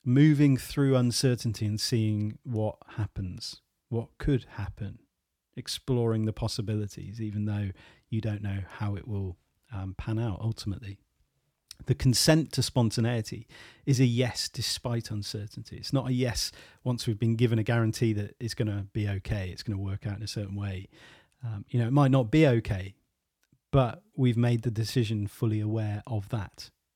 Moving through uncertainty and seeing what happens, what could happen, exploring the possibilities, even though you don't know how it will um, pan out ultimately. The consent to spontaneity is a yes despite uncertainty. It's not a yes once we've been given a guarantee that it's going to be okay, it's going to work out in a certain way. Um, you know, it might not be okay, but we've made the decision fully aware of that.